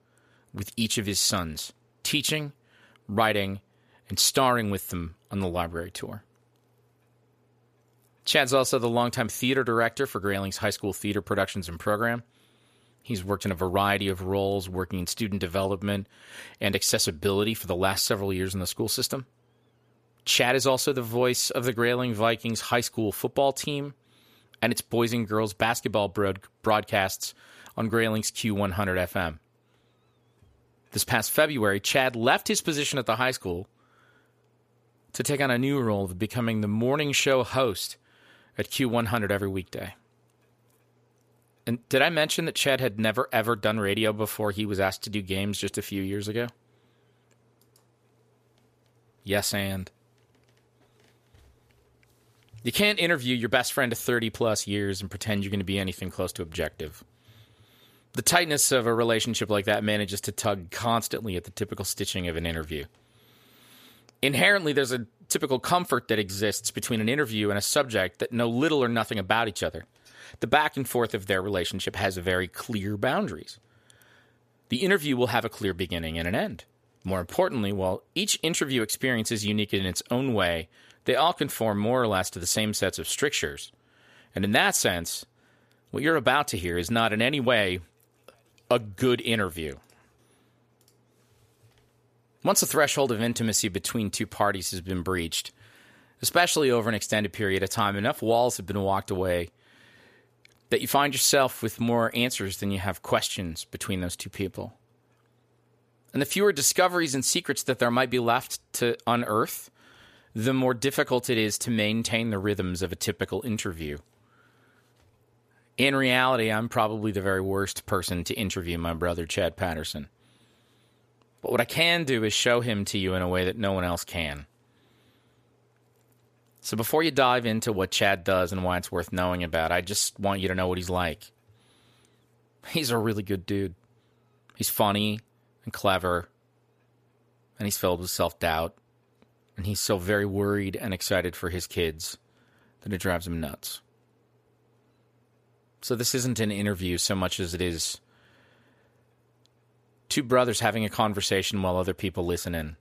with each of his sons, teaching, writing, and starring with them on the library tour. Chad's also the longtime theater director for Grayling's high school theater productions and program. He's worked in a variety of roles working in student development and accessibility for the last several years in the school system. Chad is also the voice of the Grayling Vikings high school football team and its boys and girls basketball broad- broadcasts on Grayling's Q100 FM. This past February, Chad left his position at the high school to take on a new role of becoming the morning show host. At Q100 every weekday. And did I mention that Chad had never ever done radio before he was asked to do games just a few years ago? Yes, and. You can't interview your best friend of 30 plus years and pretend you're going to be anything close to objective. The tightness of a relationship like that manages to tug constantly at the typical stitching of an interview. Inherently, there's a Typical comfort that exists between an interview and a subject that know little or nothing about each other. The back and forth of their relationship has very clear boundaries. The interview will have a clear beginning and an end. More importantly, while each interview experience is unique in its own way, they all conform more or less to the same sets of strictures. And in that sense, what you're about to hear is not in any way a good interview. Once the threshold of intimacy between two parties has been breached, especially over an extended period of time, enough walls have been walked away that you find yourself with more answers than you have questions between those two people. And the fewer discoveries and secrets that there might be left to unearth, the more difficult it is to maintain the rhythms of a typical interview. In reality, I'm probably the very worst person to interview my brother, Chad Patterson. But what I can do is show him to you in a way that no one else can. So, before you dive into what Chad does and why it's worth knowing about, I just want you to know what he's like. He's a really good dude. He's funny and clever, and he's filled with self doubt. And he's so very worried and excited for his kids that it drives him nuts. So, this isn't an interview so much as it is. Two brothers having a conversation while other people listen in.